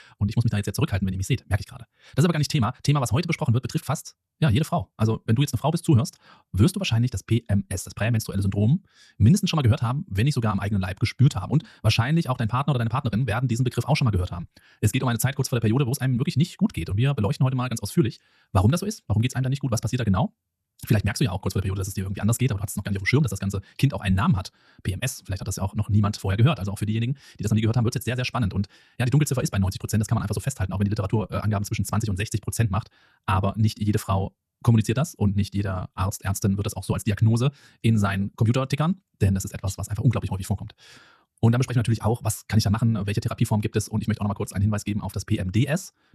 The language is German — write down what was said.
und ich muss mich da jetzt ja zurückhalten, wenn ihr mich seht, merke ich gerade. Das ist aber gar nicht Thema. Thema, was heute besprochen wird, betrifft fast ja, jede Frau. Also, wenn du jetzt eine Frau bist, zuhörst, wirst du wahrscheinlich das PMS, das prämenstruelle Syndrom mindestens schon mal gehört haben, wenn ich sogar am eigenen Leib gespürt haben. Und wahrscheinlich auch dein Partner oder deine Partnerin werden diesen Begriff auch schon mal gehört haben. Es geht um eine Zeit kurz vor der Periode, wo es einem wirklich nicht gut geht. Und wir beleuchten heute mal ganz ausführlich, warum das so ist, warum geht es einem dann nicht gut, was passiert da genau. Vielleicht merkst du ja auch kurz vor der Periode, dass es dir irgendwie anders geht, aber du hattest es noch gar nicht auf dem Schirm, dass das ganze Kind auch einen Namen hat. PMS, vielleicht hat das ja auch noch niemand vorher gehört. Also auch für diejenigen, die das noch nie gehört haben, wird es jetzt sehr, sehr spannend. Und ja, die Dunkelziffer ist bei 90 Prozent. Das kann man einfach so festhalten, auch wenn die Literatur äh, Angaben zwischen 20 und 60 Prozent macht. Aber nicht jede Frau kommuniziert das und nicht jeder Arzt, Ärztin wird das auch so als Diagnose in sein Computer tickern. Denn das ist etwas, was einfach unglaublich häufig vorkommt. Und dann besprechen wir natürlich auch, was kann ich da machen, welche Therapieform gibt es? Und ich möchte auch nochmal kurz einen Hinweis geben auf das PMDS.